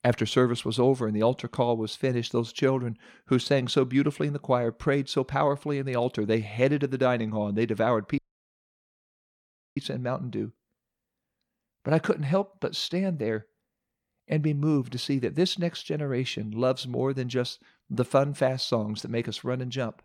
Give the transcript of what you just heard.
After service was over and the altar call was finished, those children who sang so beautifully in the choir prayed so powerfully in the altar. They headed to the dining hall and they devoured pizza and Mountain Dew. But I couldn't help but stand there and be moved to see that this next generation loves more than just the fun, fast songs that make us run and jump.